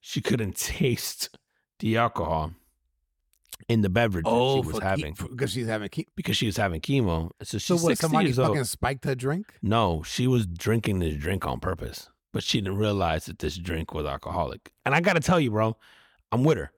she couldn't taste. The alcohol in the beverage she was having, because she's having, because she was having chemo. So, So was somebody fucking spiked her drink? No, she was drinking this drink on purpose, but she didn't realize that this drink was alcoholic. And I gotta tell you, bro, I'm with her.